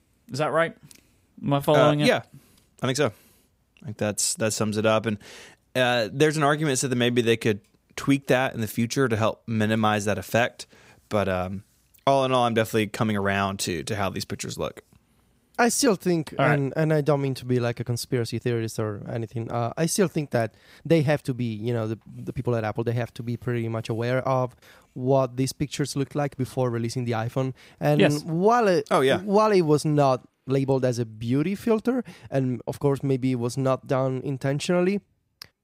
Is that right? Am I following? Uh, it? Yeah, I think so. I think that's that sums it up. And uh, there's an argument so that maybe they could tweak that in the future to help minimize that effect, but. um, all in all, I'm definitely coming around to to how these pictures look. I still think, right. and, and I don't mean to be like a conspiracy theorist or anything. Uh, I still think that they have to be, you know, the, the people at Apple. They have to be pretty much aware of what these pictures look like before releasing the iPhone. And yes. while it, oh yeah, while it was not labeled as a beauty filter, and of course maybe it was not done intentionally.